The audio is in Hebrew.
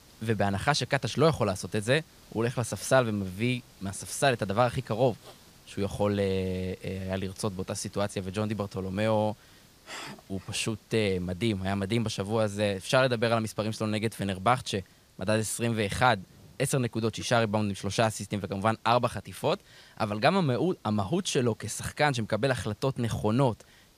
ובהנחה שקטש לא יכול לעשות את זה, הוא הולך לספסל ומביא מהספסל את הדבר הכי קרוב שהוא יכול היה אה, אה, לרצות באותה סיטואציה. וג'ון די דיברטולומאו הוא פשוט אה, מדהים, היה מדהים בשבוע הזה. אפשר לדבר על המספרים שלו נגד פנרבחצ'ה, מדד 21, 10 נקודות, 6 ריבנים, 3 אסיסטים וכמובן 4 חטיפות. אבל גם המהות, המהות שלו כשחקן שמקבל החלטות נכונות,